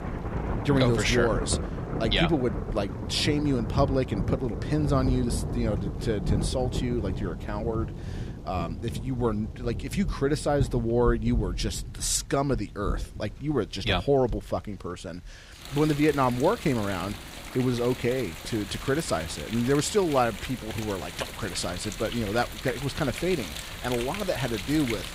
during oh, those wars. Sure. Like yeah. people would like shame you in public and put little pins on you to, you know to, to to insult you like you 're a coward um, if you were like if you criticized the war, you were just the scum of the earth, like you were just yeah. a horrible fucking person, but when the Vietnam War came around, it was okay to to criticize it and there were still a lot of people who were like don't criticize it, but you know that it was kind of fading, and a lot of that had to do with